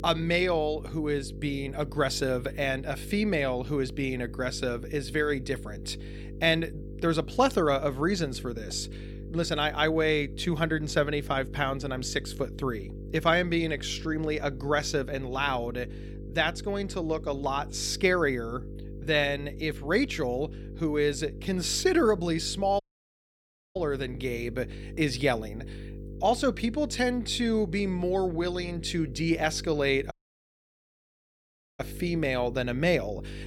a male who is being aggressive and a female who is being aggressive is very different. And there's a plethora of reasons for this. Listen, I I weigh two hundred and seventy five pounds and I'm six foot three. If I am being extremely aggressive and loud, that's going to look a lot scarier than if Rachel, who is considerably smaller than Gabe, is yelling. Also, people tend to be more willing to de-escalate a female than a male.